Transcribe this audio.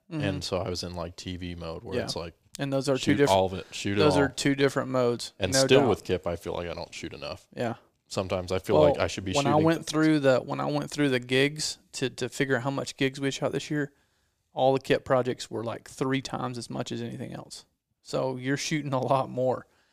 And so I was in like T V mode where yeah. it's like And those are shoot two different all of it, shoot it Those all. are two different modes. And no still doubt. with Kip I feel like I don't shoot enough. Yeah. Sometimes I feel well, like I should be when shooting. I went the through the when I went through the gigs to, to figure out how much gigs we shot this year, all the Kip projects were like three times as much as anything else. So you're shooting a lot more.